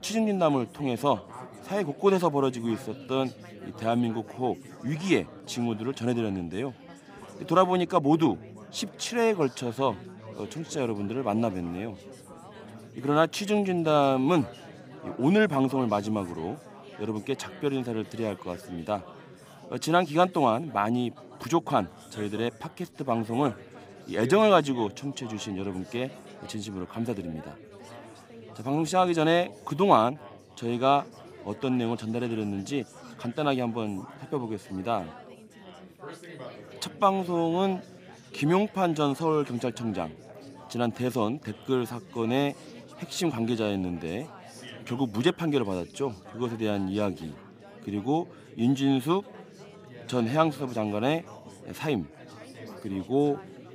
취진진담을 통해서 사회 곳곳에서 벌어지고 있었던 이 대한민국 호 위기의 징후들을 전해드렸는데요. 돌아보니까 모두 17회에 걸쳐서 청취자 여러분들을 만나 뵙네요. 그러나 취중진담은 오늘 방송을 마지막으로 여러분께 작별 인사를 드려야 할것 같습니다. 지난 기간 동안 많이 부족한 저희들의 팟캐스트 방송을 애정을 가지고 청취해 주신 여러분께 진심으로 감사드립니다. 자, 방송 시작하기 전에 그동안 저희가 어떤 내용을 전달해 드렸는지 간단하게 한번 살펴보겠습니다. 첫 방송은 김용판 전 서울경찰청장. 지난 대선 댓글 사건의 핵심 관계자였는데, 결국 무죄 판결을 받았죠. 그것에 대한 이야기. 그리고 윤진숙 전 해양수사부 장관의 사임. 그리고